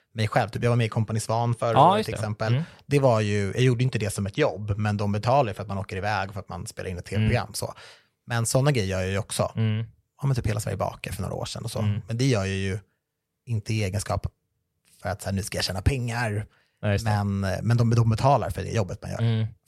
mig själv. Typ jag var med i Kompani Svan förr, ah, till exempel. Det. Mm. Det var ju, jag gjorde inte det som ett jobb, men de betalar för att man åker iväg och för att man spelar in ett TPM mm. program så. Men sådana grejer gör jag ju också. Mm. Ja, typ Hela Sverige bak för några år sedan och så. Mm. Men det gör jag ju inte i egenskap för att så här, nu ska jag tjäna pengar. Ja, men men de, de betalar för det jobbet man gör. Mm.